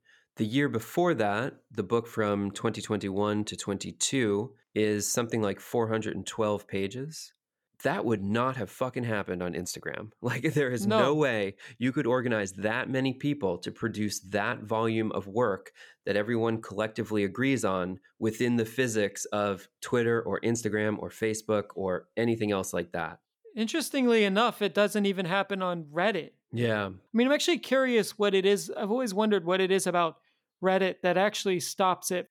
The year before that, the book from 2021 to 22 is something like 412 pages. That would not have fucking happened on Instagram. Like, there is no. no way you could organize that many people to produce that volume of work that everyone collectively agrees on within the physics of Twitter or Instagram or Facebook or anything else like that. Interestingly enough, it doesn't even happen on Reddit. Yeah. I mean, I'm actually curious what it is. I've always wondered what it is about. Reddit that actually stops it.